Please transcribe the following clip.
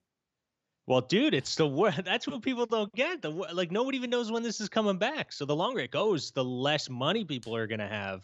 Well, dude, it's the word. That's what people don't get. The, like, nobody even knows when this is coming back. So, the longer it goes, the less money people are going to